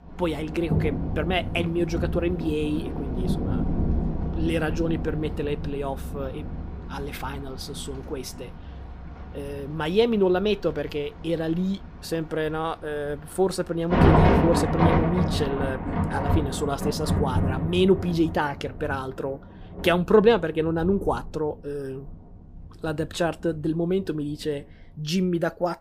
poi hai il greco che per me è il mio giocatore NBA e quindi insomma le ragioni per mettere le playoff e alle finals sono queste eh, Miami non la metto perché era lì sempre no? Eh, forse prendiamo KD forse prendiamo Mitchell alla fine sulla stessa squadra meno PJ Tucker peraltro ha un problema perché non hanno un 4. Eh, la depth chart del momento mi dice Jimmy da